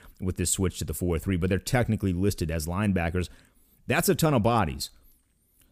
with this switch to the 4 3. But they're technically listed as linebackers. That's a ton of bodies